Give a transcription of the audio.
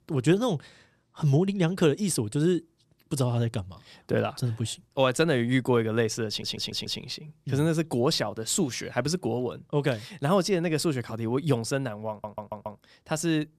我觉得那种很模棱两可的意思，我就是。不知道他在干嘛，对啦、啊，真的不行。我还真的有遇过一个类似的情形，可、嗯就是那是国小的数学，还不是国文。OK，然后我记得那个数学考题，我永生难忘。它是